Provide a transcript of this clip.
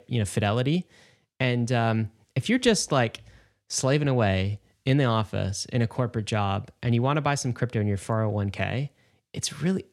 you know fidelity and um, if you're just like slaving away in the office in a corporate job and you want to buy some crypto in your 401k it's really